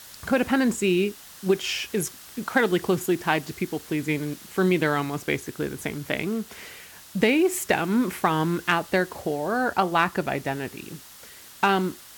codependency, which is incredibly closely tied to people pleasing, and for me, they're almost basically the same thing. They stem from, at their core, a lack of identity. Um